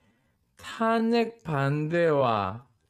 탄핵 반대와